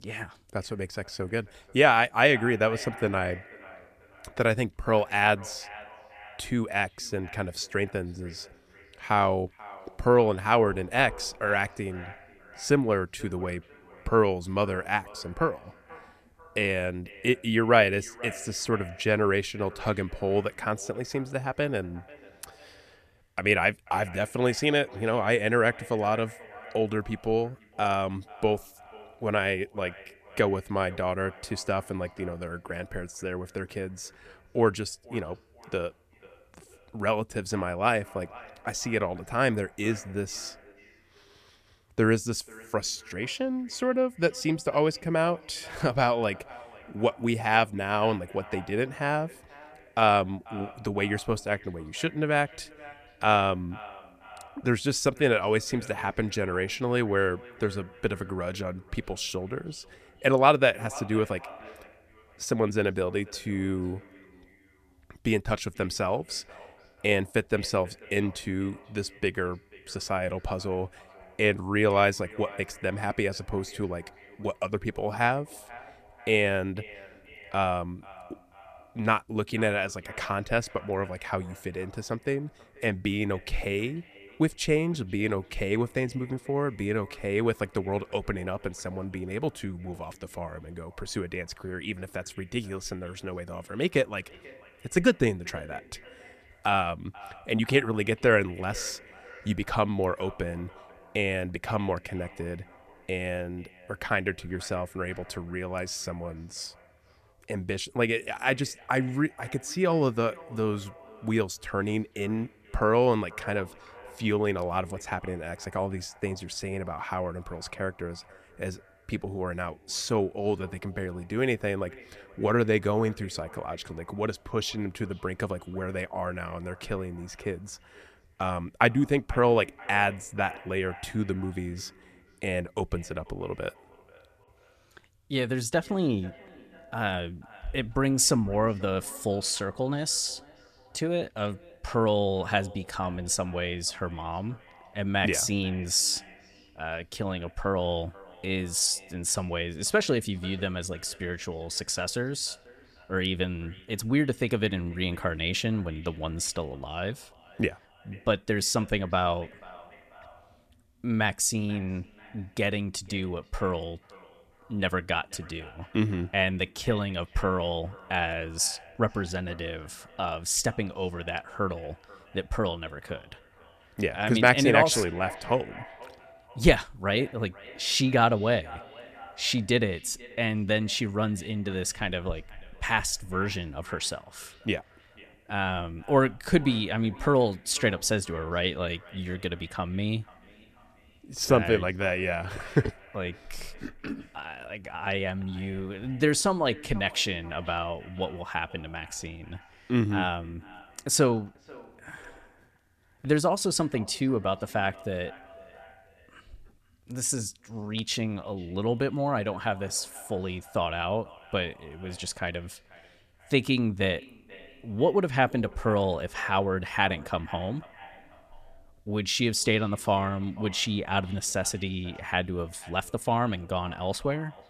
Yeah, that's what makes X so good. Yeah, I, I agree. That was something I that I think Pearl adds to X and kind of strengthens is how. Pearl and Howard and X are acting similar to the way Pearl's mother acts and Pearl, and it, you're right. It's it's this sort of generational tug and pull that constantly seems to happen. And I mean, I've I've definitely seen it. You know, I interact with a lot of older people, um, both when I like go with my daughter to stuff, and like you know, there are grandparents there with their kids, or just you know the relatives in my life, like. I see it all the time. There is this, there is this frustration sort of that seems to always come out about like what we have now and like what they didn't have, um, the way you're supposed to act, and the way you shouldn't have acted. Um, there's just something that always seems to happen generationally where there's a bit of a grudge on people's shoulders, and a lot of that has to do with like someone's inability to be in touch with themselves and fit themselves into this bigger societal puzzle and realize like what makes them happy as opposed to like what other people have and um not looking at it as like a contest but more of like how you fit into something and being okay with change being okay with things moving forward being okay with like the world opening up and someone being able to move off the farm and go pursue a dance career even if that's ridiculous and there's no way they'll ever make it like it's a good thing to try that um and you can't really get there unless you become more open and become more connected and are kinder to yourself and are able to realize someone's ambition like it, i just i re- i could see all of the those wheels turning in pearl and like kind of fueling a lot of what's happening in x like all these things you're saying about howard and pearl's characters as people who are now so old that they can barely do anything like what are they going through psychologically like what is pushing them to the brink of like where they are now and they're killing these kids um i do think pearl like adds that layer to the movies and opens it up a little bit yeah there's definitely uh it brings some more of the full circleness to it of pearl has become in some ways her mom and maxine's yeah. uh killing a pearl is in some ways, especially if you view them as like spiritual successors, or even it's weird to think of it in reincarnation when the one's still alive. Yeah. But there's something about Maxine getting to do what Pearl never got to do, mm-hmm. and the killing of Pearl as representative of stepping over that hurdle that Pearl never could. Yeah. Because Maxine and it also, actually left home. Yeah. Right. Like, she got away. She did it, and then she runs into this kind of like past version of herself. Yeah. Um, or it could be. I mean, Pearl straight up says to her, right? Like, you're gonna become me. Something uh, like that. Yeah. like, I, like I am you. There's some like connection about what will happen to Maxine. Mm-hmm. Um, so, there's also something too about the fact that this is reaching a little bit more i don't have this fully thought out but it was just kind of thinking that what would have happened to pearl if howard hadn't come home would she have stayed on the farm would she out of necessity had to have left the farm and gone elsewhere